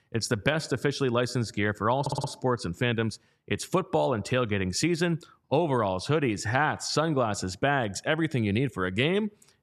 It's the best officially licensed gear for all sports and fandoms. It's football and tailgating season. Overalls, hoodies, hats, sunglasses, bags, everything you need for a game,